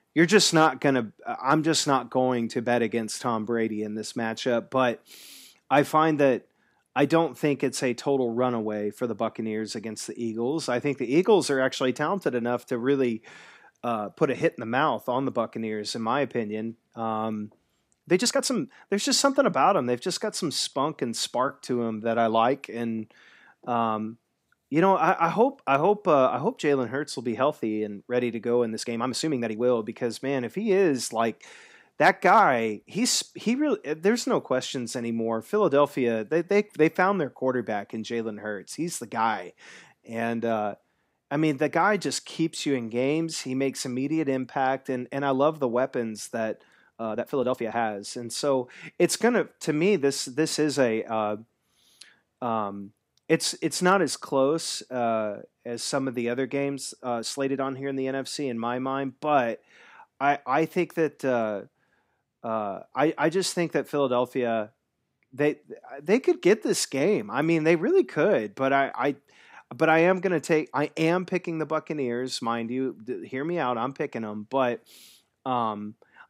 You're just not going to. I'm just not going to bet against Tom Brady in this matchup, but I find that I don't think it's a total runaway for the Buccaneers against the Eagles. I think the Eagles are actually talented enough to really uh, put a hit in the mouth on the Buccaneers, in my opinion. Um, they just got some. There's just something about them. They've just got some spunk and spark to them that I like. And. Um, you know, I, I hope, I hope, uh, I hope Jalen Hurts will be healthy and ready to go in this game. I'm assuming that he will because, man, if he is like that guy, he's he really. There's no questions anymore. Philadelphia, they they they found their quarterback in Jalen Hurts. He's the guy, and uh, I mean, the guy just keeps you in games. He makes immediate impact, and, and I love the weapons that uh, that Philadelphia has. And so it's gonna to me this this is a uh, um it's It's not as close uh, as some of the other games uh, slated on here in the NFC in my mind, but I, I think that uh, uh, I, I just think that Philadelphia they, they could get this game. I mean, they really could, but I, I, but I am going to take I am picking the Buccaneers, mind you, Hear me out, I'm picking them, but um,